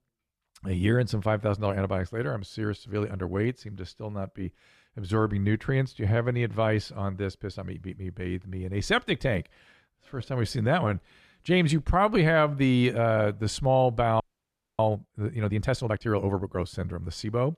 a year and some five thousand dollar antibiotics later i'm seriously severely underweight seem to still not be Absorbing nutrients. Do you have any advice on this? Piss on me, beat me, bathe me in aseptic tank. first time we've seen that one, James. You probably have the uh, the small bowel, the, you know, the intestinal bacterial overgrowth syndrome, the SIBO, uh,